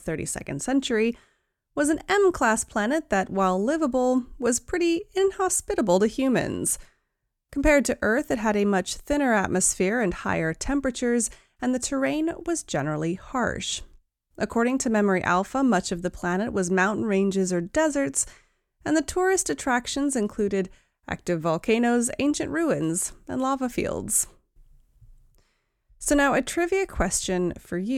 32nd century was an m-class planet that while livable was pretty inhospitable to humans compared to earth it had a much thinner atmosphere and higher temperatures and the terrain was generally harsh according to memory alpha much of the planet was mountain ranges or deserts and the tourist attractions included active volcanoes, ancient ruins, and lava fields. So, now a trivia question for